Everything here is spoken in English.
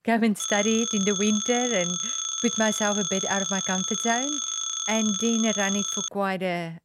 Go and study it in the winter and put myself a bit out of my comfort zone. And then I ran it for quite a,